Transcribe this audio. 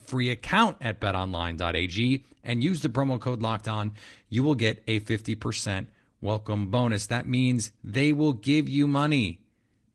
free account at BetOnline.ag and use the promo code LockedOn, you will get a fifty percent welcome bonus. That means they will give you money.